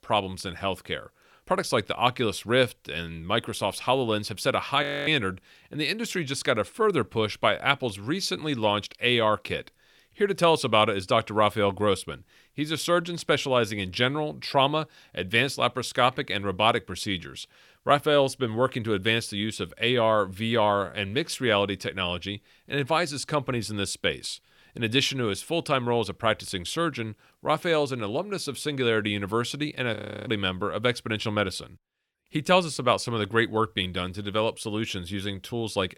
problems in healthcare. Products like the Oculus Rift and Microsoft's HoloLens have set a high standard, and the industry just got a further push by Apple's recently launched AR kit. Here to tell us about it is Dr. Rafael Grossman. He's a surgeon specializing in general, trauma, advanced laparoscopic, and robotic procedures. Raphael's been working to advance the use of AR, VR, and mixed reality technology and advises companies in this space. In addition to his full time role as a practicing surgeon, Raphael is an alumnus of Singularity University and a faculty member of Exponential Medicine. He tells us about some of the great work being done to develop solutions using tools like